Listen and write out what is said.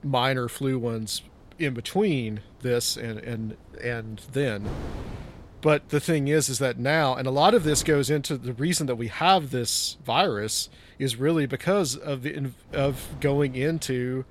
minor flu ones in between this and, and, and then, but the thing is, is that now, and a lot of this goes into the reason that we have this virus is really because of the, of going into